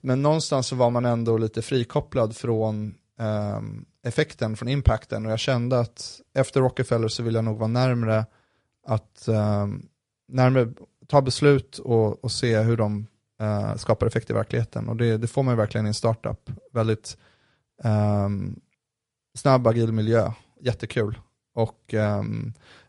Men någonstans så var man ändå lite frikopplad från eh, effekten, från impacten. Och jag kände att efter Rockefeller så vill jag nog vara närmre att eh, närmare ta beslut och, och se hur de eh, skapar effekt i verkligheten. Och det, det får man ju verkligen i en startup. Väldigt eh, snabb agil miljö. Jättekul och um,